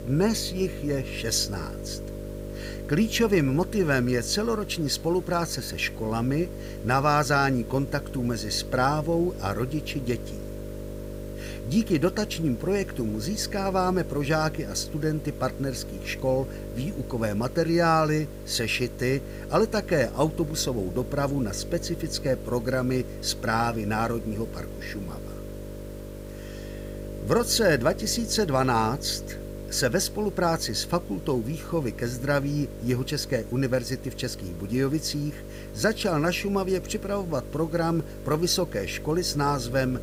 dnes jich je šestnáct. Klíčovým motivem je celoroční spolupráce se školami, navázání kontaktů mezi správou a rodiči dětí. Díky dotačním projektům získáváme pro žáky a studenty partnerských škol výukové materiály, sešity, ale také autobusovou dopravu na specifické programy zprávy Národního parku Šumava. V roce 2012 se ve spolupráci s Fakultou výchovy ke zdraví Jihočeské univerzity v Českých Budějovicích začal na Šumavě připravovat program pro vysoké školy s názvem